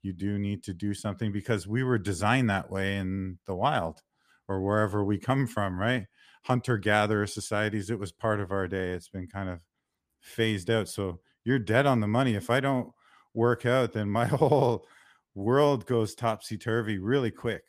you do need to do something because we were designed that way in the wild or wherever we come from right hunter-gatherer societies it was part of our day it's been kind of phased out so you're dead on the money if i don't work out then my whole world goes topsy-turvy really quick